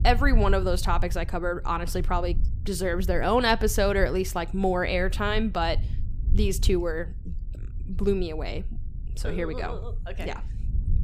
every one of those topics I covered honestly probably deserves their own episode or at least like more airtime, but these two were blew me away. So here we go. Okay. Yeah.